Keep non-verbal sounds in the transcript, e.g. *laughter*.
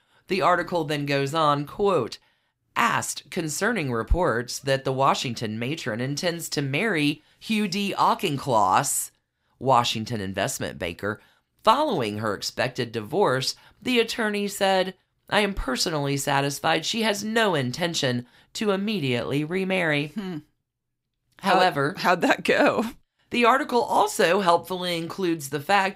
the article then goes on quote asked concerning reports that the washington matron intends to marry hugh d auchincloss washington investment banker following her expected divorce the attorney said i am personally satisfied she has no intention to immediately remarry. Hmm. however how'd, how'd that go *laughs* the article also helpfully includes the